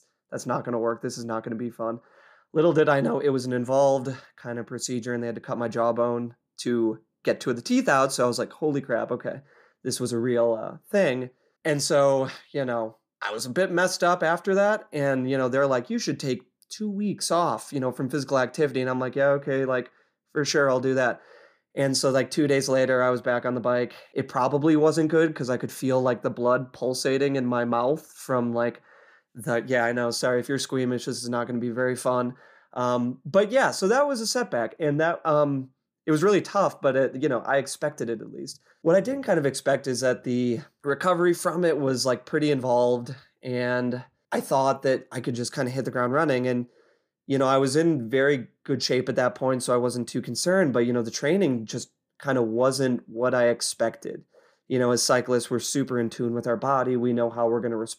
that's not going to work. This is not going to be fun. Little did I know it was an involved kind of procedure, and they had to cut my jawbone to get two of the teeth out. So I was like, holy crap, okay, this was a real uh, thing. And so, you know, I was a bit messed up after that. And you know, they're like, you should take. 2 weeks off, you know, from physical activity and I'm like, yeah, okay, like for sure I'll do that. And so like 2 days later I was back on the bike. It probably wasn't good cuz I could feel like the blood pulsating in my mouth from like the yeah, I know, sorry if you're squeamish this is not going to be very fun. Um but yeah, so that was a setback and that um it was really tough, but it, you know, I expected it at least. What I didn't kind of expect is that the recovery from it was like pretty involved and I thought that I could just kind of hit the ground running. And, you know, I was in very good shape at that point. So I wasn't too concerned. But, you know, the training just kind of wasn't what I expected. You know, as cyclists, we're super in tune with our body. We know how we're going to